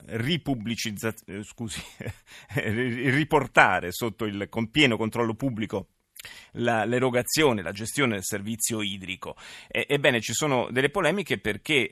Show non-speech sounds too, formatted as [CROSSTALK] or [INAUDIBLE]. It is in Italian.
ripubblicizzazione, scusi, [RIDE] riportare sotto il pieno controllo pubblico la, l'erogazione, la gestione del servizio idrico. E, ebbene, ci sono delle polemiche perché,